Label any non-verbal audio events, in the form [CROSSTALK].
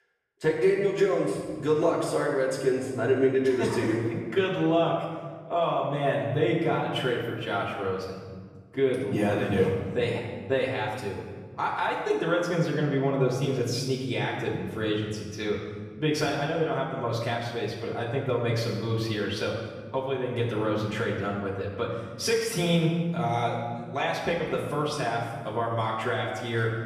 Take Daniel Jones. Good luck. Sorry, Redskins. I didn't mean to do this to you. [LAUGHS] Good luck. Oh man. They got to trade for Josh Rosen. Good luck. Yeah, Lord. they do. They they have to. I, I think the Redskins are going to be one of those teams that's sneaky active in free agency, too. Be exciting. I know they don't have the most cap space, but I think they'll make some moves here. So hopefully they can get the Rosen trade done with it. But 16, uh, last pick of the first half of our mock draft here,